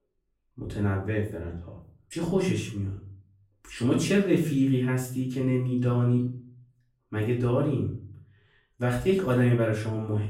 متنوع فرندها ها چی خوشش میاد شما چه رفیقی هستی که نمیدانی مگه داریم وقتی یک آدمی برای شما